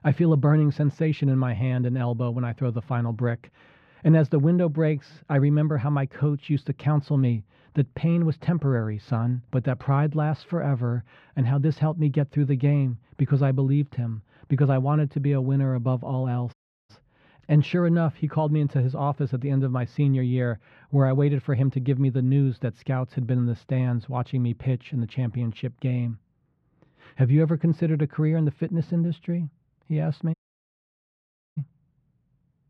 I feel a burning sensation in my hand and elbow when I throw the final brick. And as the window breaks, I remember how my coach used to counsel me that pain was temporary, son, but that pride lasts forever, and how this helped me get through the game because I believed him, because I wanted to be a winner above all else. And sure enough, he called me into his office at the end of my senior year, where I waited for him to give me the news that scouts had been in the stands watching me pitch in the championship game. Have you ever considered a career in the fitness industry? He asked me.